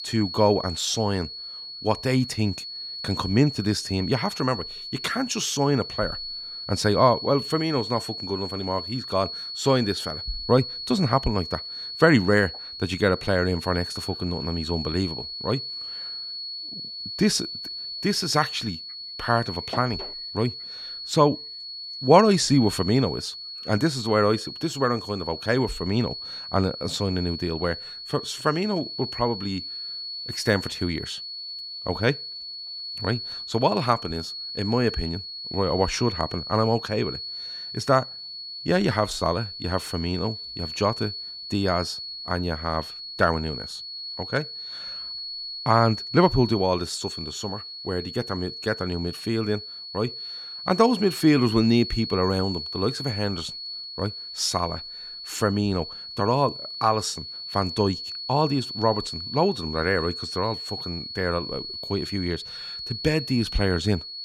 to go and sign what they think can come into this team. You have to remember, you can't just sign a player. And say, oh well, Firmino's not fucking good enough anymore. He's gone. Sign this fella, right? Doesn't happen like that. Very rare that you get a player in for an extra fucking nothing, and he's unbelievable, right? This, this is actually part of a planning, right? So, what I see with Firmino is, and this is where I, see, this is where I'm kind of okay with Firmino, and uh, sign a new deal where Firmino will probably extend for two years, okay, right? So what'll happen is, in my opinion. Right, or what should happen, and I'm okay with it, is that yeah, you have Salah, you have Firmino, you have Jota, Diaz, and you have Darwin Nunes, okay. And Liverpool do all this stuff in the summer where they get their mid, get their new midfield in, right? And those midfielders will need people around them, the likes of a Henderson, right, Salah, Firmino, they're all Allison, Van Dijk, all these Robertson, loads of them are there, right? Because they're all fucking there quite a few years to bed these players in.